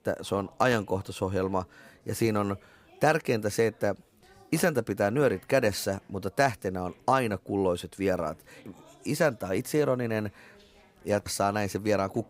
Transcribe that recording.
se on ajankohtaisohjelma ja siinä on tärkeintä se, että isäntä pitää nyörit kädessä, mutta tähtenä on aina kulloiset vieraat. Isäntä on itse-ironinen, ja saa näin se vieraan